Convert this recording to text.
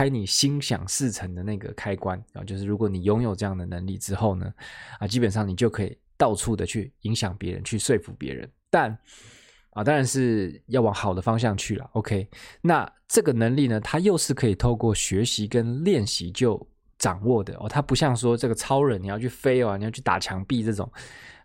你心想事成的那个开关啊，就是如果你拥有这样的能力之后呢，啊，基本上你就可以到处的去影响别人，去说服别人。但啊，当然是要往好的方向去了。OK，那这个能力呢，它又是可以透过学习跟练习就掌握的哦。它不像说这个超人你要去飞哦、啊，你要去打墙壁这种